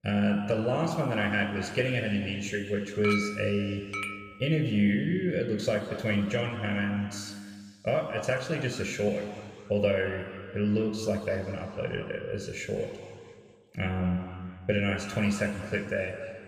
the last one that i had was getting ahead in the industry which was a interview it looks like between john hammond's oh it's actually just a short although it looks like they haven't uploaded it as a short um but a nice 20 second clip there